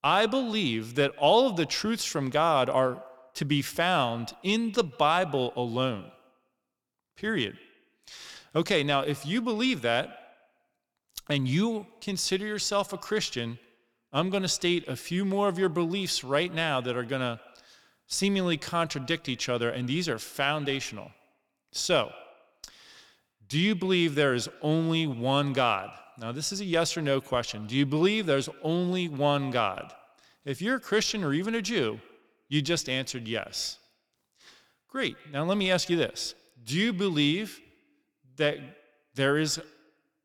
I believe that all of the truths from God are to be found in the Bible alone. Period. Okay, now if you believe that and you consider yourself a Christian, I'm going to state a few more of your beliefs right now that are going to seemingly contradict each other, and these are foundational. So, do you believe there is only one God? Now, this is a yes or no question. Do you believe there's only one God? If you're a Christian or even a Jew, you just answered yes. Great. Now, let me ask you this. Do you believe that there is